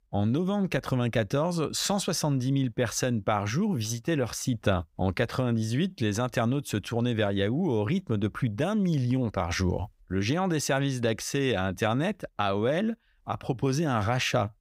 En novembre 94, 170 000 personnes par jour visitaient leur site. En 98, les internautes se tournaient vers Yahoo au rythme de plus d'un million par jour. Le géant des services d'accès à internet, AOL, a proposé un rachat